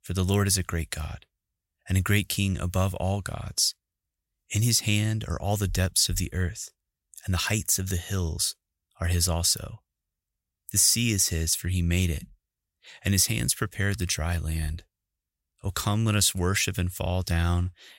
for the lord is a great god and a great king above all gods in his hand are all the depths of the earth and the heights of the hills are his also the sea is his for he made it and his hands prepared the dry land o come let us worship and fall down